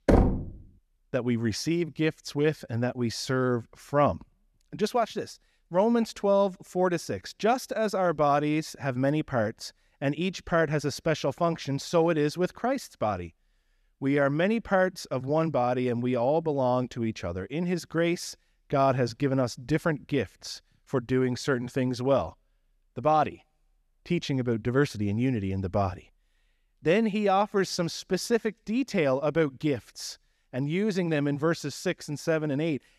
that we receive gifts with and that we serve from. And just watch this Romans 12, 4 to 6. Just as our bodies have many parts and each part has a special function, so it is with Christ's body. We are many parts of one body and we all belong to each other. In His grace, God has given us different gifts for doing certain things well. The body, teaching about diversity and unity in the body. Then He offers some specific detail about gifts and using them in verses 6 and 7 and 8.